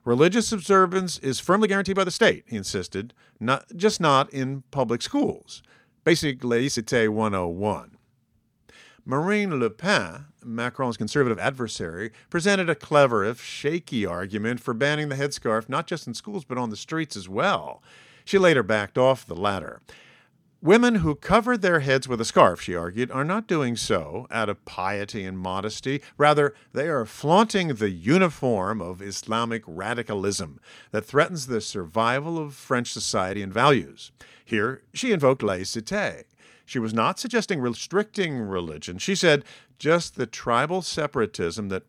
Religious observance is firmly guaranteed by the state, he insisted, not just not in public schools. Basic laïcité 101. Marine Le Pen, Macron's conservative adversary, presented a clever, if shaky, argument for banning the headscarf not just in schools but on the streets as well. She later backed off the latter. Women who cover their heads with a scarf, she argued, are not doing so out of piety and modesty. Rather, they are flaunting the uniform of Islamic radicalism that threatens the survival of French society and values. Here, she invoked laicite. She was not suggesting restricting religion. She said just the tribal separatism that